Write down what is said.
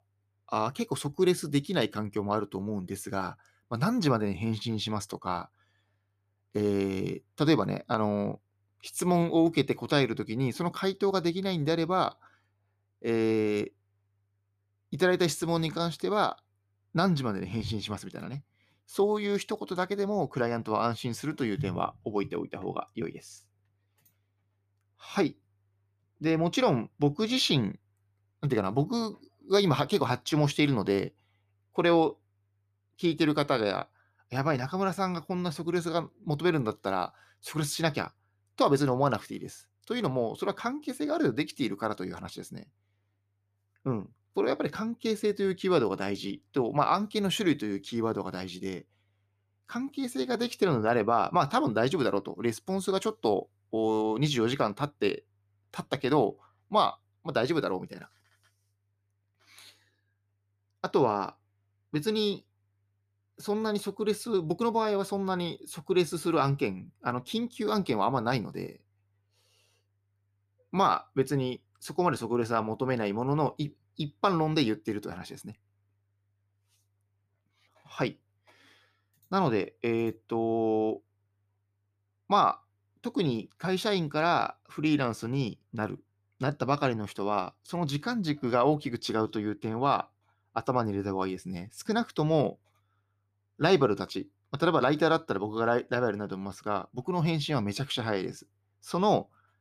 あ結構即レスできない環境もあると思うんですが、まあ、何時までに返信しますとか、えー、例えばね、あのー、質問を受けて答えるときにその回答ができないんであれば、えー、いただいた質問に関しては何時までに返信しますみたいなね、そういう一言だけでもクライアントは安心するという点は覚えておいた方が良いです。はい。でもちろん僕自身、なんていうかな、僕、今結構発注もしているので、これを聞いてる方が、やばい中村さんがこんな即レスが求めるんだったら、レスしなきゃとは別に思わなくていいです。というのも、それは関係性があるとできているからという話ですね。うん。これはやっぱり関係性というキーワードが大事と、まあ、案件の種類というキーワードが大事で、関係性ができているのであれば、まあ、多分大丈夫だろうと。レスポンスがちょっと24時間経って、経ったけど、まあ、まあ、大丈夫だろうみたいな。あとは、別に、そんなに即レス僕の場合はそんなに即レスする案件、あの、緊急案件はあんまりないので、まあ別にそこまで即レスは求めないもののい、一般論で言ってるという話ですね。はい。なので、えー、っと、まあ、特に会社員からフリーランスになる、なったばかりの人は、その時間軸が大きく違うという点は、頭に入れた方がいいですね。少なくとも、ライバルたち、例えばライターだったら僕がライ,ライバルになると思いますが、僕の返信はめちゃくちゃ早いです。その